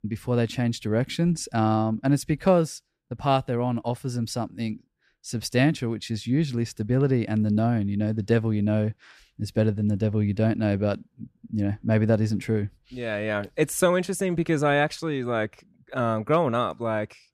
before they change directions. Um, and it's because the path they're on offers them something substantial, which is usually stability and the known, you know, the devil you know it's better than the devil you don't know but you know maybe that isn't true yeah yeah it's so interesting because i actually like um, growing up like